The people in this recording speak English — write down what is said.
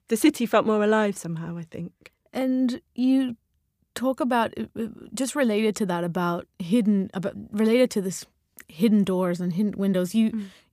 The city felt more alive somehow, I think. And you talk about, just related to that, about hidden, about, related to this hidden doors and hidden windows. You,